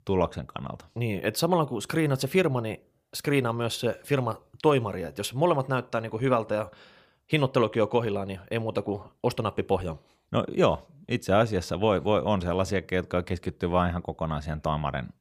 tuloksen kannalta. Niin, että samalla kun screenat se firma, niin screenaa myös se firma toimaria. Et jos molemmat näyttää niinku hyvältä ja hinnoittelukin on kohdillaan, niin ei muuta kuin ostonappi pohja. No joo, itse asiassa voi, voi, on sellaisia, jotka keskittyy vain ihan kokonaan siihen toimarin,